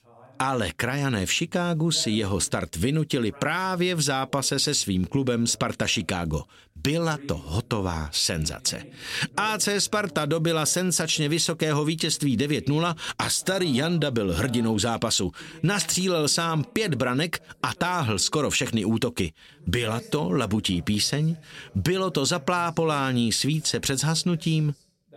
Ale krajané v Chicagu si jeho start vynutili právě v zápase se svým klubem Sparta Chicago. Byla to hotová senzace. AC Sparta dobyla sensačně vysokého vítězství 9-0 a starý Janda byl hrdinou zápasu. Nastřílel sám pět branek a táhl skoro všechny útoky. Byla to labutí píseň? Bylo to zaplápolání svíce před zhasnutím?